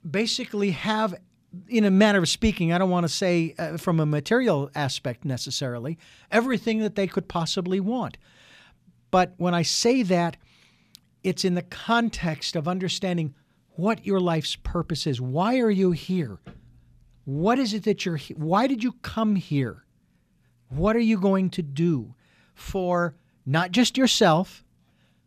basically have in a manner of speaking i don't want to say uh, from a material aspect necessarily everything that they could possibly want but when i say that it's in the context of understanding what your life's purpose is why are you here what is it that you're he- why did you come here what are you going to do for not just yourself